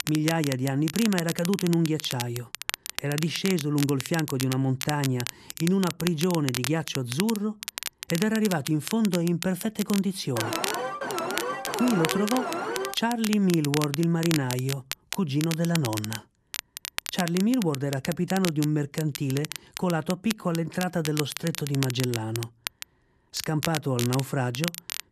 Migliaia di anni prima era caduto in un ghiacciaio, era disceso lungo il fianco di una montagna in una prigione di ghiaccio azzurro ed era arrivato in fondo in perfette condizioni. Qui lo trovò Charlie Milward il marinaio, cugino della nonna. Charlie Milward era capitano di un mercantile colato a picco all'entrata dello stretto di Magellano. Scampato al naufragio,